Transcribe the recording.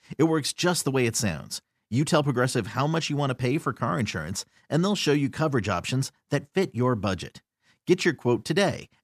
It works just the way it sounds. You tell Progressive how much you want to pay for car insurance, and they'll show you coverage options that fit your budget. Get your quote today